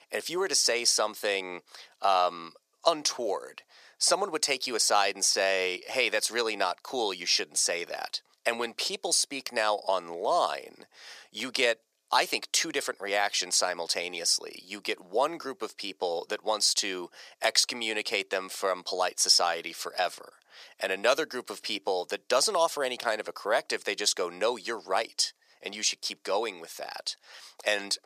and if you were to say something um, untoward someone would take you aside and say hey that's really not cool you shouldn't say that and when people speak now online you get, I think two different reactions simultaneously. You get one group of people that wants to excommunicate them from polite society forever, and another group of people that doesn't offer any kind of a corrective, they just go, No, you're right and you should keep going with that and